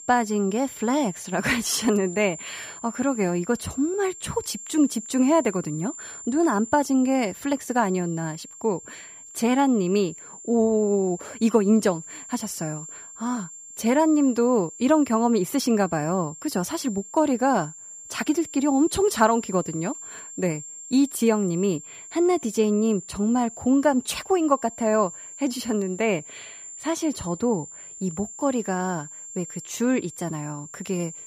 게 플렉스라고 해주셨는데, 아, 어, 그러게요. 이거 정말 초집중 집중해야 되거든요. 눈안 빠진 게 플렉스가 아니었나 싶고, 제라님이 오, 이거 인정 하셨어요. 아. 제라 님도 이런 경험이 있으신가 봐요. 그죠? 사실 목걸이가 자기들끼리 엄청 잘 엉키거든요? 네. 이지영 님이 한나 디제이 님 정말 공감 최고인 것 같아요. 해주셨는데 사실 저도 이 목걸이가 왜그줄 있잖아요. 그게